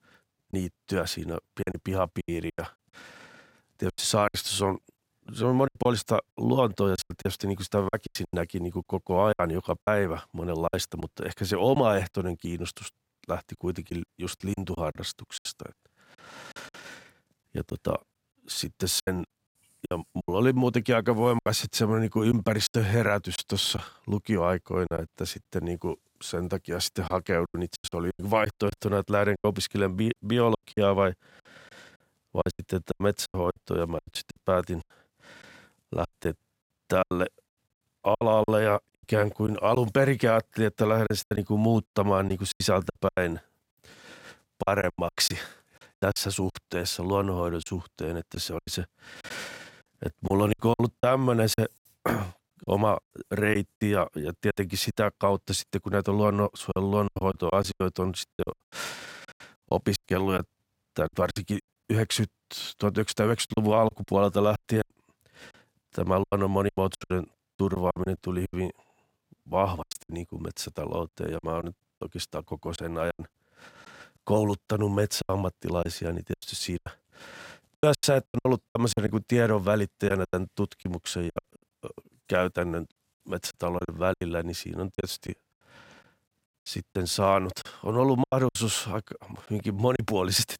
niittyä siinä pieni pihapiiri ja tietysti saaristus on, on monipuolista luontoa ja siellä tietysti niin kuin sitä väkisin näki niin koko ajan, joka päivä monenlaista, mutta ehkä se omaehtoinen kiinnostus lähti kuitenkin just lintuharrastuksesta. Ja tota, sitten sen, ja mulla oli muutenkin aika voimakas se semmoinen niin herätys tuossa lukioaikoina, että sitten niin kuin sen takia sitten hakeuduin, itse asiassa oli niin kuin vaihtoehtona, että lähden opiskelemaan biologiaa vai, vai sitten tämä metsähoito, ja mä nyt sitten päätin lähteä tälle alalle, ja ikään kuin alun perin ajattelin, että lähden sitä niin kuin muuttamaan niin sisältäpäin paremmaksi tässä suhteessa luonnonhoidon suhteen, että se oli se, että mulla on ollut tämmöinen se oma reitti ja, ja tietenkin sitä kautta sitten, kun näitä asioita luonnon, luonnonhoitoasioita on sitten opiskellut, ja varsinkin 1990, 1990-luvun alkupuolelta lähtien tämä luonnon monimuotoisuuden turvaaminen tuli hyvin vahvasti niin kuin metsätalouteen ja mä oon nyt oikeastaan koko sen ajan, kouluttanut metsäammattilaisia, niin tietysti siinä työssä, että on ollut tämmöisen tiedon välittäjänä tämän tutkimuksen ja käytännön metsätalouden välillä, niin siinä on tietysti sitten saanut. On ollut mahdollisuus aika monipuolisesti